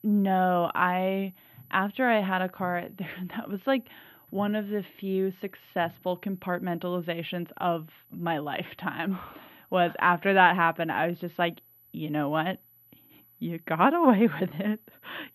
no, I after I had a car, there, that was like one of the few successful compartmentalizations of my lifetime, was after that happened, I was just like, you know what? You got away with it,